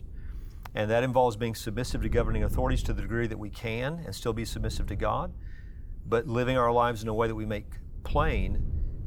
And that involves being submissive to governing authorities to the degree that we can and still be submissive to God, but living our lives in a way that we make plain